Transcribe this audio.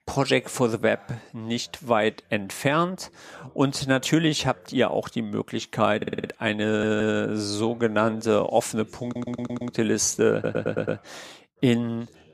Project for the Web nicht weit entfernt. Und natürlich habt ihr auch die Möglichkeit, eine sogenannte offene Punkteliste in